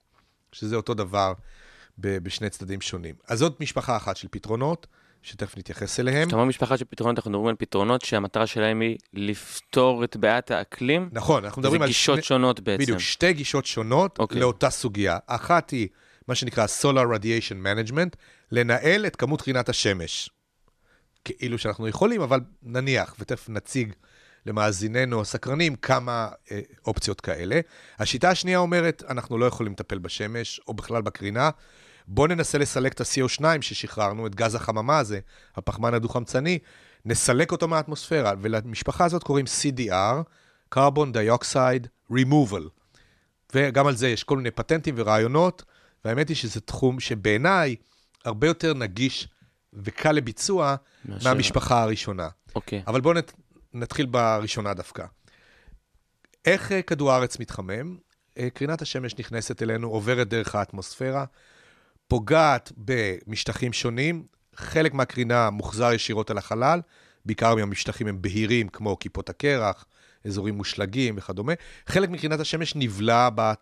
שזה אותו דבר בשני צדדים שונים. אז זאת משפחה אחת של פתרונות, שתכף נתייחס אליהם. זאת אומרת, משפחה של פתרונות, אנחנו מדברים על פתרונות שהמטרה שלהם היא לפתור את בעיית האקלים, נכון, אנחנו מדברים על... גישות שונות בעצם. בדיוק, שתי גישות שונות לאותה סוגיה. אחת היא מה שנקרא Solar Radiation Management, לנהל את כמות תחינת השמש. כאילו שאנחנו יכולים, אבל נניח, ותכף נציג... למאזיננו הסקרנים, כמה אה, אופציות כאלה. השיטה השנייה אומרת, אנחנו לא יכולים לטפל בשמש, או בכלל בקרינה, בואו ננסה לסלק את ה-CO2 ששחררנו, את גז החממה הזה, הפחמן הדו-חמצני, נסלק אותו מהאטמוספירה, ולמשפחה הזאת קוראים CDR, Carbon Dioxide Removal. וגם על זה יש כל מיני פטנטים ורעיונות, והאמת היא שזה תחום שבעיניי, הרבה יותר נגיש וקל לביצוע, מאשר... מהמשפחה הראשונה. אוקיי. Okay. אבל בואו נ... נט... נתחיל בראשונה דווקא. איך כדור הארץ מתחמם? קרינת השמש נכנסת אלינו, עוברת דרך האטמוספירה, פוגעת במשטחים שונים. חלק מהקרינה מוחזר ישירות על החלל, בעיקר אם המשטחים הם בהירים כמו כיפות הקרח, אזורים מושלגים וכדומה. חלק מקרינת השמש נבלע